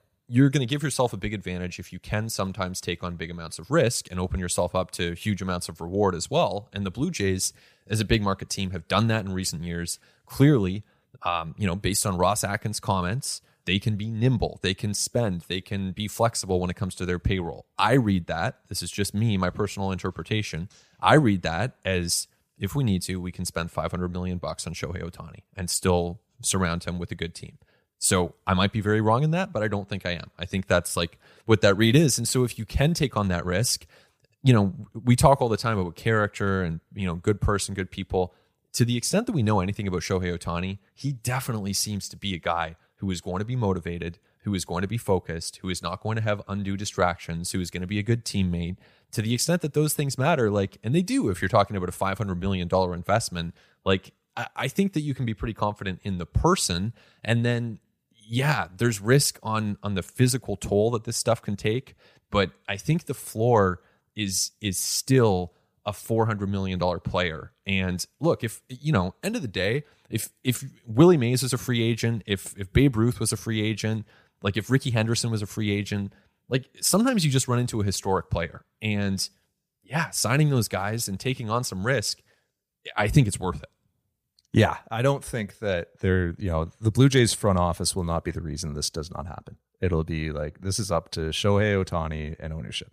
you're gonna give yourself a big advantage if you can sometimes take on big amounts of risk and open yourself up to huge amounts of reward as well and the blue jays as a big market team have done that in recent years clearly um, you know, based on Ross Atkins' comments, they can be nimble. They can spend. They can be flexible when it comes to their payroll. I read that. This is just me, my personal interpretation. I read that as if we need to, we can spend 500 million bucks on Shohei Otani and still surround him with a good team. So I might be very wrong in that, but I don't think I am. I think that's like what that read is. And so, if you can take on that risk, you know, we talk all the time about character and you know, good person, good people. To the extent that we know anything about Shohei Ohtani, he definitely seems to be a guy who is going to be motivated, who is going to be focused, who is not going to have undue distractions, who is going to be a good teammate. To the extent that those things matter, like, and they do, if you're talking about a 500 million dollar investment, like, I, I think that you can be pretty confident in the person. And then, yeah, there's risk on on the physical toll that this stuff can take, but I think the floor is is still. A $400 million player. And look, if, you know, end of the day, if, if Willie Mays is a free agent, if, if Babe Ruth was a free agent, like if Ricky Henderson was a free agent, like sometimes you just run into a historic player. And yeah, signing those guys and taking on some risk, I think it's worth it. Yeah. I don't think that they're, you know, the Blue Jays front office will not be the reason this does not happen. It'll be like, this is up to Shohei Otani and ownership.